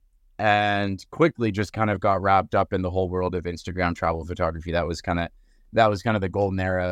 and quickly just kind of got wrapped up in the whole world of instagram travel photography that was kind of that was kind of the golden era